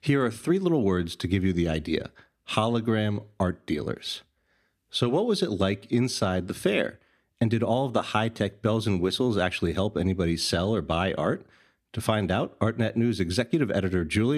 here are three little words to give you the idea hologram art dealers so what was it like inside the fair and did all of the high-tech bells and whistles actually help anybody sell or buy art to find out artnet news executive editor